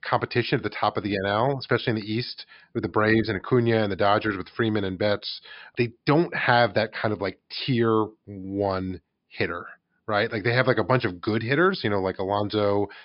competition at the top of the NL, especially in the East with the Braves and Acuna and the Dodgers with Freeman and Betts, they don't have that kind of like tier one hitter right like they have like a bunch of good hitters you know like alonzo